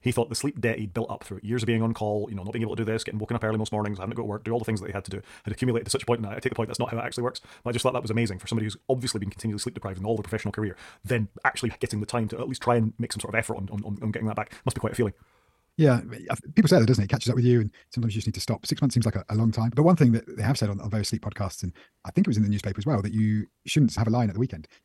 he thought the sleep debt he'd built up through years of being on call you know not being able to do this getting woken up early most mornings having to go to work do all the things that he had to do had accumulated to such a point and i take the point that's not how it actually works but i just thought that was amazing for somebody who's obviously been continually sleep deprived in all their professional career then actually getting the time to at least try and make some sort of effort on, on, on getting that back it must be quite a feeling yeah I th- people say that doesn't it it catches up with you and sometimes you just need to stop six months seems like a, a long time but one thing that they have said on on various sleep podcasts and I think it was in the newspaper as well that you shouldn't have a line at the weekend